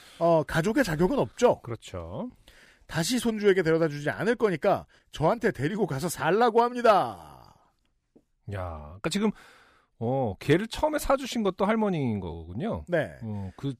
어 가족의 자격은 없죠. 그렇죠. 다시 손주에게 데려다 주지 않을 거니까 저한테 데리고 가서 살라고 합니다. 야, 그러니까 지금 어개를 처음에 사 주신 것도 할머니인 거군요. 네. 어, 그